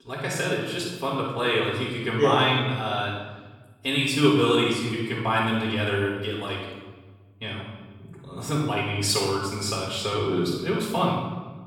like I said, it was just fun to play. Like you could combine. Yeah. Uh, any two abilities, you could combine them together and get like, you know, lightning swords and such. So it was it was fun.